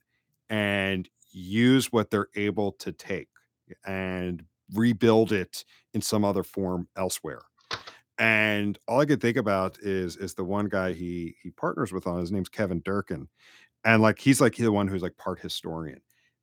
and use what they're able to take and rebuild it in some other form elsewhere. And all I could think about is is the one guy he he partners with on his name's Kevin Durkin, and like he's like the one who's like part historian.